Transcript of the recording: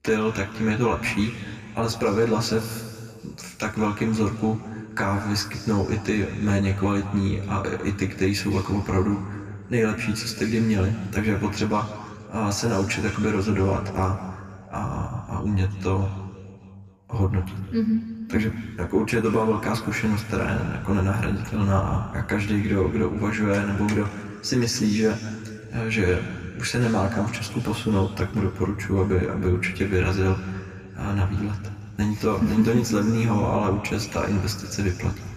tak tím je to lepší, ale z se v, v tak velkém vzorku káv vyskytnou i ty méně kvalitní a i ty, které jsou jako opravdu nejlepší, co jste kdy měli. Takže je potřeba se naučit rozhodovat a, a, a umět to hodnotit. Mm-hmm. Takže jako určitě je to byla velká zkušenost, která je jako nenahraditelná a každý, kdo, kdo uvažuje, nebo kdo si myslí, že že už se nemá kam v Česku posunout, tak mu doporučuji, aby, aby určitě vyrazil na výlet. Není to, není to nic levného, ale určitě ta investice vyplatí.